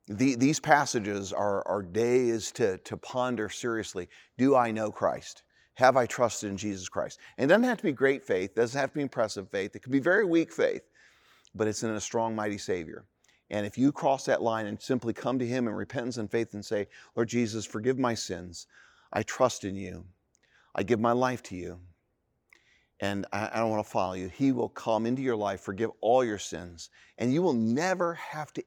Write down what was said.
the, these passages are, are days to, to ponder seriously. Do I know Christ? Have I trusted in Jesus Christ? And it doesn't have to be great faith, it doesn't have to be impressive faith, it could be very weak faith, but it's in a strong, mighty Savior. And if you cross that line and simply come to him in repentance and faith and say, Lord Jesus, forgive my sins. I trust in you. I give my life to you. And I don't want to follow you. He will come into your life, forgive all your sins. And you will never have to